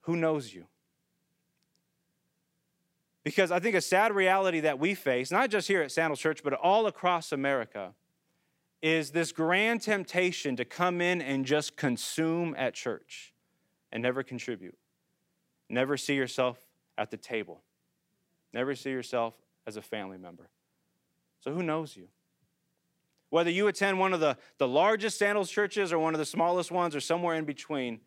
Who knows you? Because I think a sad reality that we face, not just here at Sandals Church, but all across America, is this grand temptation to come in and just consume at church and never contribute, never see yourself at the table, never see yourself as a family member. So, who knows you? Whether you attend one of the, the largest sandals churches or one of the smallest ones or somewhere in between,